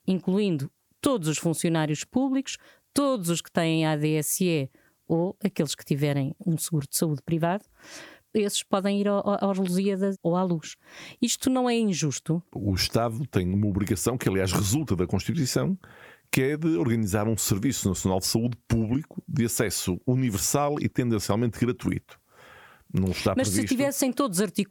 incluindo todos os funcionários públicos, todos os que têm ADSE ou aqueles que tiverem um seguro de saúde privado. Esses podem ir à luzia ou à luz. Isto não é injusto. O Estado tem uma obrigação, que aliás resulta da Constituição, que é de organizar um Serviço Nacional de Saúde público de acesso universal e tendencialmente gratuito. Não está Mas previsto... se estivessem todos